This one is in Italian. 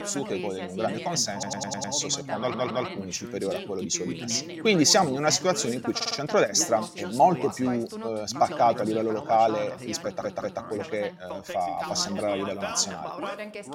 che gode di un grande consenso, secondo alcuni, superiore a quello di Solinas. Quindi siamo in una situazione in cui il centrodestra è molto più eh, spaccato a livello locale rispetto a quello che eh, fa, fa sembrare a livello nazionale.